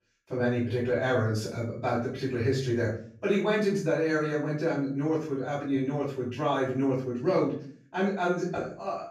from any particular errors about the particular history there, but he went into that area, went down Northwood Avenue, Northwood Drive, Northwood Road, and and